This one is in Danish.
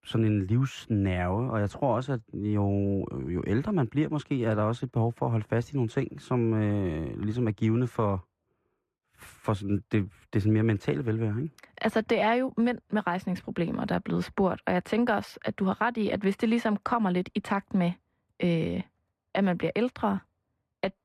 sådan en livsnerve, og jeg tror også, at jo, jo, ældre man bliver måske, er der også et behov for at holde fast i nogle ting, som øh, ligesom er givende for, for sådan, det, det sådan mere mentale velvære, ikke? Altså, det er jo mænd med rejsningsproblemer, der er blevet spurgt, og jeg tænker også, at du har ret i, at hvis det ligesom kommer lidt i takt med, øh, at man bliver ældre, at,